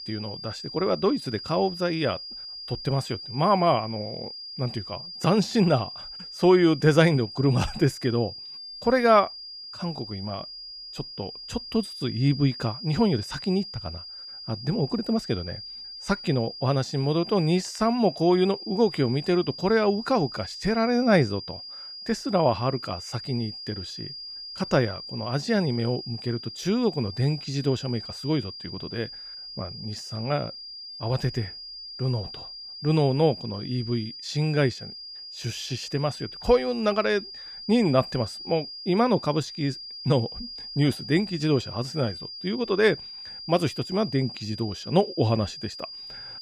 ていうのを出してこれはドイツでカーオ・ザ・イヤー取ってますよってまあまああの何て言うか斬新な そういうデザインの車ですけどこれが韓国今。ちょ,っとちょっとずつ EV 化、日本より先に行ったかなあ、でも遅れてますけどね、さっきのお話に戻ると、日産もこういうの動きを見てると、これはうかうかしてられないぞと、テスラははるか先に行ってるし、かたやこのアジアに目を向けると、中国の電気自動車メーカーすごいぞということで、まあ、日産が慌てて、ルノーと、ルノーのこの EV 新会社に出資してますよと、こういう流れになってます。もう今の株式のニュース電気自動車外せないぞということでまず一つ目は電気自動車のお話でした